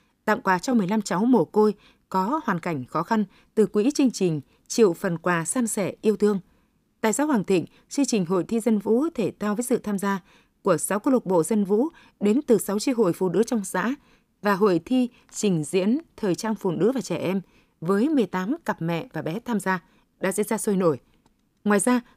tặng quà cho 15 cháu mồ côi có hoàn cảnh khó khăn từ quỹ chương trình, chịu phần quà san sẻ yêu thương. Tại xã Hoàng Thịnh, chương trình hội thi dân vũ thể thao với sự tham gia của 6 câu lạc bộ dân vũ đến từ 6 chi hội phụ nữ trong xã và hội thi trình diễn thời trang phụ nữ và trẻ em với 18 cặp mẹ và bé tham gia đã diễn ra sôi nổi. Ngoài ra,